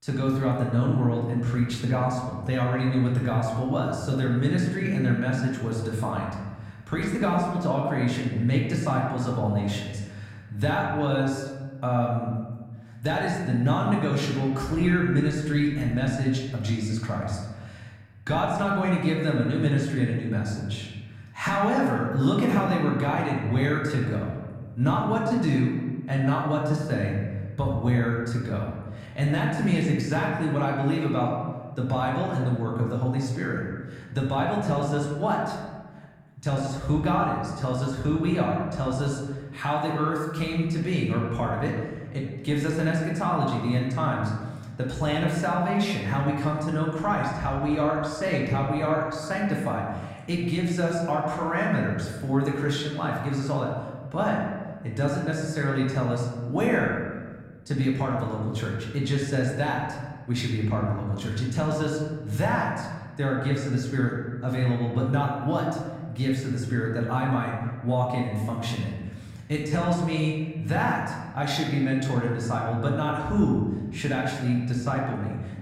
to go throughout the known world and preach the gospel. they already knew what the gospel was. so their ministry and their message was defined. preach the gospel to all creation, make disciples of all nations. that was, um, that is the non-negotiable, clear ministry and message of jesus christ. god's not going to give them a new ministry and a new message. however, look at how they were guided where to go. not what to do and not what to say, but where to go. And that to me is exactly what I believe about the Bible and the work of the Holy Spirit. The Bible tells us what? It tells us who God is, tells us who we are, tells us how the earth came to being or part of it. It gives us an eschatology, the end times, the plan of salvation, how we come to know Christ, how we are saved, how we are sanctified. It gives us our parameters for the Christian life, it gives us all that. But it doesn't necessarily tell us where. To be a part of a local church. It just says that we should be a part of a local church. It tells us that there are gifts of the Spirit available, but not what gifts of the Spirit that I might walk in and function in. It tells me that I should be mentored and discipled, but not who should actually disciple me.